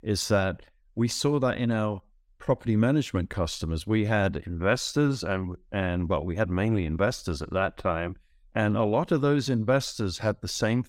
is that we saw that in our property management customers we had investors and and well we had mainly investors at that time and a lot of those investors had the same